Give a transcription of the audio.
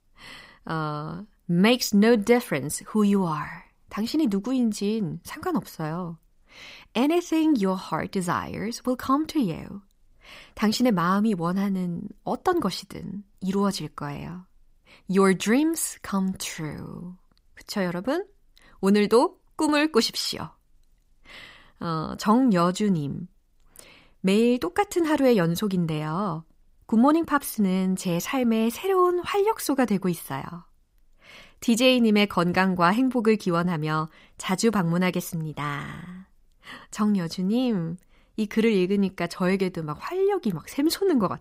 어, uh, Makes no difference who you are. 당신이 누구인진 상관없어요. Anything your heart desires will come to you. 당신의 마음이 원하는 어떤 것이든 이루어질 거예요. Your dreams come true. 그쵸, 여러분? 오늘도 꿈을 꾸십시오. 어, 정여주님. 매일 똑같은 하루의 연속인데요. 굿모닝 팝스는 제 삶의 새로운 활력소가 되고 있어요. DJ님의 건강과 행복을 기원하며 자주 방문하겠습니다. 정여주님. 이 글을 읽으니까 저에게도 막 활력이 막 샘솟는 것